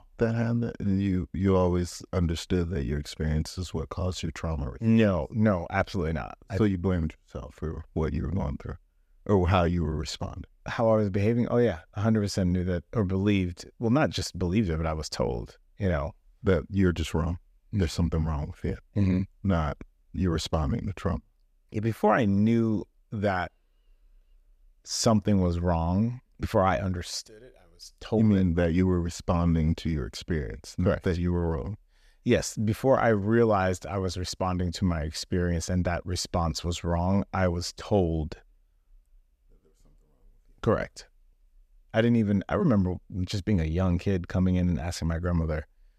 that had that? You, you always understood that your experience is what caused your trauma. No, no, absolutely not. I, so, you blamed yourself for what you were going through or how you were responding? How I was behaving? Oh, yeah. 100% knew that or believed, well, not just believed it, but I was told, you know, that you're just wrong. Mm-hmm. There's something wrong with you. Mm-hmm. Not. You were responding to Trump yeah, before I knew that something was wrong before I understood it, I was told you mean that you were responding to your experience correct. Not that you were wrong, yes, before I realized I was responding to my experience and that response was wrong, I was told that something wrong with you. correct i didn't even I remember just being a young kid coming in and asking my grandmother